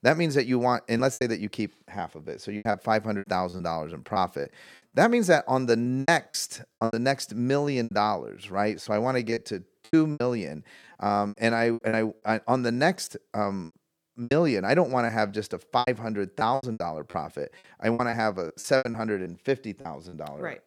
That means that you want, and let's say that you keep half of it, so you have five hundred thousand dollars in profit." That means that on the next on the next million dollars, right? So I want to get to two million, um, and I and I, I on the next um, million, I don't want to have just a five hundred thousand dollar profit. I want to have a seven hundred and fifty thousand dollar, right.